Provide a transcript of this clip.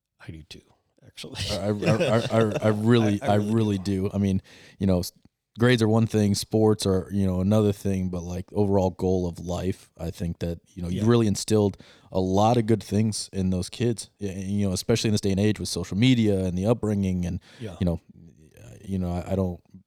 I do too. Actually, I, I, I, I really, I, I really, really do, do. I mean, you know, grades are one thing, sports are you know another thing, but like overall goal of life, I think that you know you have yeah. really instilled a lot of good things in those kids. You know, especially in this day and age with social media and the upbringing, and yeah. you know, you know, I don't